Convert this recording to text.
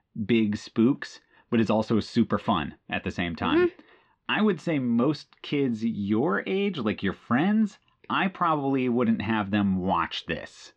big spooks. But it's also super fun at the same time. Mm-hmm. I would say most kids your age, like your friends, I probably wouldn't have them watch this.